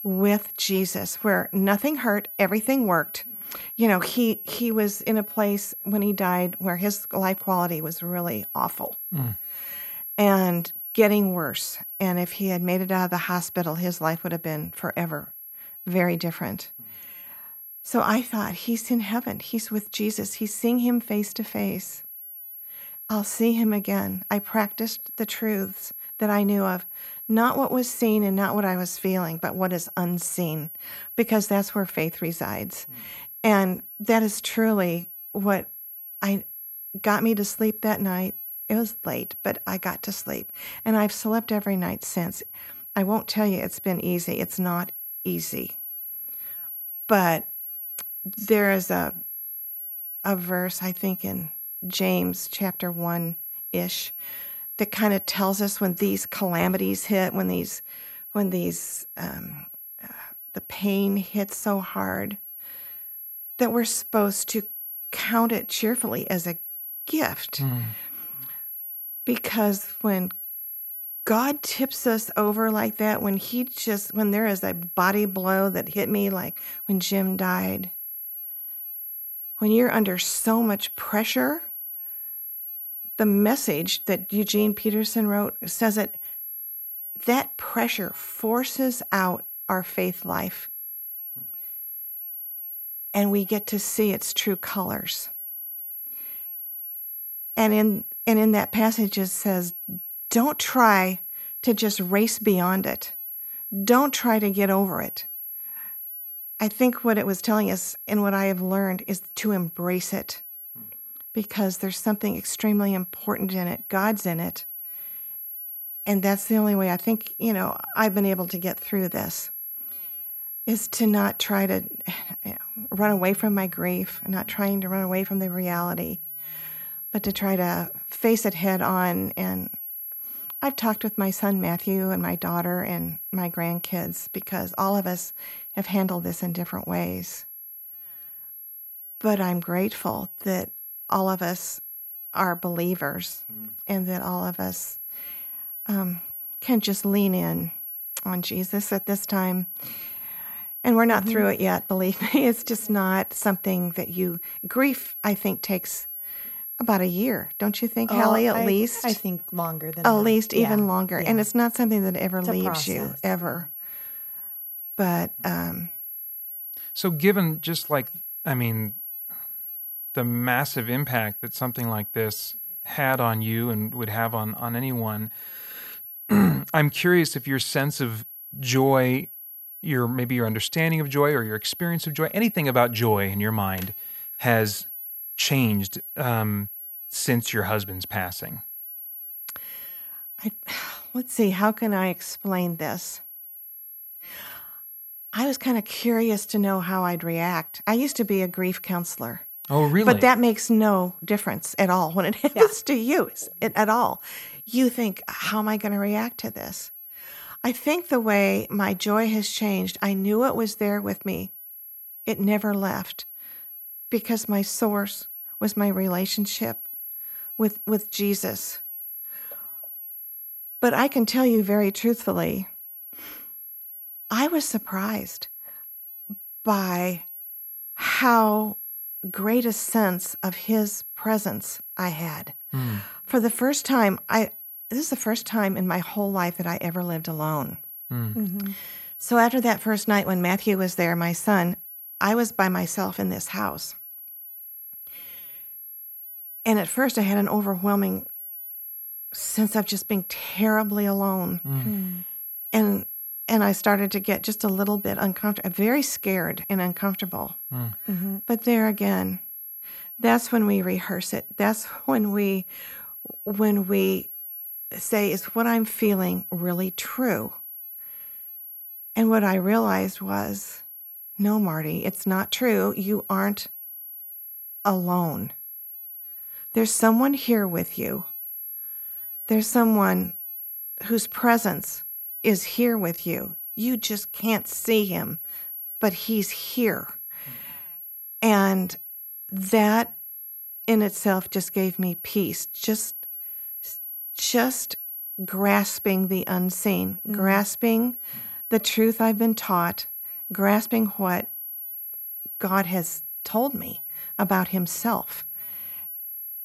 with jesus where nothing hurt everything worked you know he he was in a place when he died where his life quality was really awful mm. and getting worse and if he had made it out of the hospital his life would have been forever very different so i thought he's in heaven he's with jesus he's seeing him face to face i'll see him again i practiced the truths that i knew of not what was seen and not what i was feeling but what is unseen because that's where faith resides and that is truly what i got me to sleep that night it was late, but I got to sleep, and I've slept every night since. I won't tell you it's been easy. It's not easy, but there is a a verse I think in James chapter one ish that kind of tells us when these calamities hit, when these when these um, uh, the pain hits so hard that we're supposed to count it cheerfully as a gift. Mm. Because when God tips us over like that, when He just, when there is a body blow that hit me, like when Jim died, when you're under so much pressure, the message that Eugene Peterson wrote says it, that, that pressure forces out our faith life. And we get to see its true colors. And in and in that passage, it says, Don't try to just race beyond it. Don't try to get over it. I think what it was telling us, and what I have learned, is to embrace it because there's something extremely important in it. God's in it. And that's the only way I think, you know, I've been able to get through this is to not try to run away from my grief, not trying to run away from the reality. But to try to face it head on. And I've talked with my son Matthew and my daughter and my grandkids because all of us have handled this in different ways. But I'm grateful that all of us are believers and that all of us um, can just lean in on Jesus at this time. And we're not mm-hmm. through it yet, believe me. It's just not something that you, grief, I think, takes. About a year, don't you think, oh, Hallie? At I, least, I think, longer than At that. least, even yeah. longer. Yeah. And it's not something that ever it's leaves you, ever. But, um, so given just like, I mean, the massive impact that something like this had on you and would have on, on anyone, I'm curious if your sense of joy, your maybe your understanding of joy or your experience of joy, anything about joy in your mind has changed. Um, Since your husband's passing, let's see. How can I explain this? I was kind of curious to know how I'd react. I used to be a grief counselor. Oh, really? But that makes no difference at all when it happens to you. At all, you think, how am I going to react to this? I think the way my joy has changed. I knew it was there with me. It never left, because my source was my relationship. With, with Jesus. But I can tell you very truthfully, I was surprised by how great a sense of his presence I had. Mm. For the first time, I, this is the first time in my whole life that I ever lived alone. Mm. Mm-hmm. So after that first night when Matthew was there, my son, I was by myself in this house. And at first, I had an overwhelming sense of just being terribly alone. Mm. And, and I started to get just a little bit uncomfortable, very scared and uncomfortable. Mm. But there again, that's when we rehearse it. That's when we, when we say, is what I'm feeling really true? And what I realized was, no, Marty, it's not true. You aren't alone there's someone here with you there's someone whose presence is here with you you just can't see him but he's here mm-hmm. and that in itself just gave me peace just just grasping the unseen mm-hmm. grasping the truth i've been taught grasping what god has told me about himself